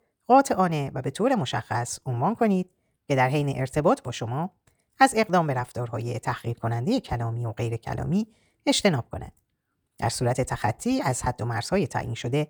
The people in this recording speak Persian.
قاطعانه و به طور مشخص عنوان کنید. که در حین ارتباط با شما از اقدام به رفتارهای تحقیر کننده کلامی و غیر کلامی اجتناب کند در صورت تخطی از حد و مرزهای تعیین شده